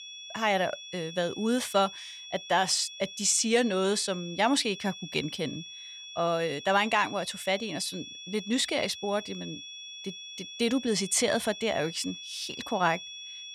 har jeg da øh, været ude for, at der, at de siger noget, som jeg måske ikke har kunne genkende. Og øh, der var en gang, hvor jeg tog fat i en og sådan lidt nysgerrig spurgte, men det, det, det du er blevet citeret for, det er jo ikke sådan helt korrekt.